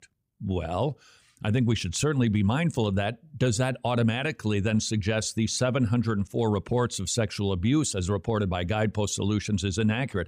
Well, I think we should certainly be mindful of that. Does that automatically then suggest the 704 reports of sexual abuse as reported by Guidepost Solutions is